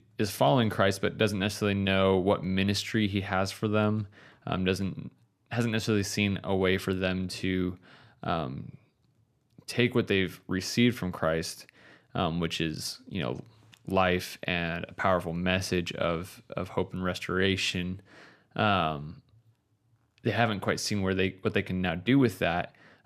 is following Christ but doesn't necessarily know what ministry He has for them? Um, doesn't hasn't necessarily seen a way for them to um, take what they've received from Christ, um, which is you know life and a powerful message of of hope and restoration. Um, they haven't quite seen where they what they can now do with that